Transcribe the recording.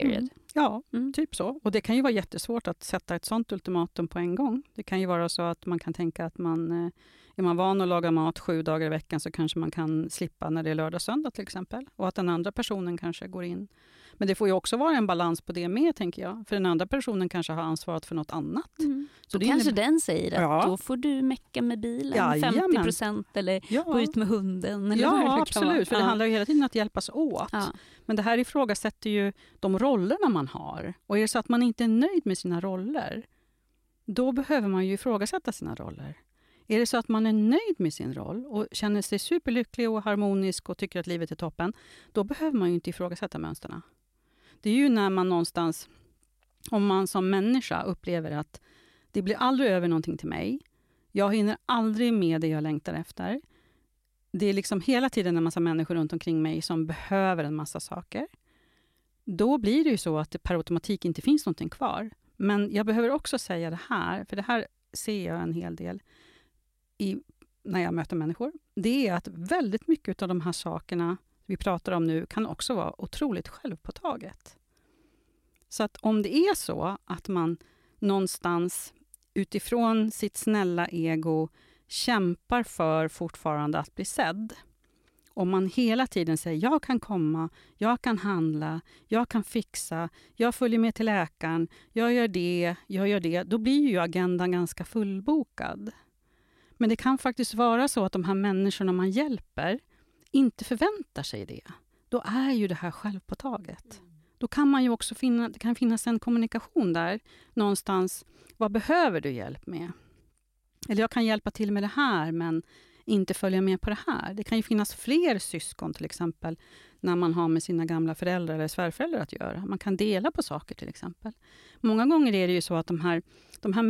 Mm. Ja, mm. typ så. Och Det kan ju vara jättesvårt att sätta ett sånt ultimatum på en gång. Det kan ju vara så att man kan tänka att man är man van att laga mat sju dagar i veckan så kanske man kan slippa när det är lördag, söndag till exempel. Och att den andra personen kanske går in. Men det får ju också vara en balans på det med, tänker jag. För den andra personen kanske har ansvaret för något annat. Mm. så det kanske är... den säger att ja. då får du mäcka med bilen ja, 50 men. eller ja. gå ut med hunden. Eller ja, ja absolut. För Det handlar ju hela tiden att hjälpas åt. Ja. Men det här ifrågasätter ju de rollerna man har. Och är det så att man inte är nöjd med sina roller, då behöver man ju ifrågasätta sina roller. Är det så att man är nöjd med sin roll och känner sig superlycklig och harmonisk och tycker att livet är toppen, då behöver man ju inte ifrågasätta mönsterna Det är ju när man någonstans, om man som människa upplever att det blir aldrig över någonting till mig, jag hinner aldrig med det jag längtar efter, det är liksom hela tiden en massa människor runt omkring mig som behöver en massa saker. Då blir det ju så att det per automatik inte finns något kvar. Men jag behöver också säga det här, för det här ser jag en hel del i, när jag möter människor. Det är att väldigt mycket av de här sakerna vi pratar om nu kan också vara otroligt självpåtaget. Så att om det är så att man någonstans utifrån sitt snälla ego kämpar för fortfarande att bli sedd. Om man hela tiden säger jag kan komma, jag kan handla, jag kan fixa jag följer med till läkaren, jag gör det, jag gör det, då blir ju agendan ganska fullbokad. Men det kan faktiskt vara så att de här människorna man hjälper inte förväntar sig det. Då är ju det här själv på taget. Då kan man ju också finna, det kan finnas en kommunikation där någonstans, Vad behöver du hjälp med? Eller jag kan hjälpa till med det här, men inte följa med på det här. Det kan ju finnas fler syskon, till exempel, när man har med sina gamla föräldrar eller svärföräldrar att göra. Man kan dela på saker, till exempel. Många gånger är det ju så att de här, de här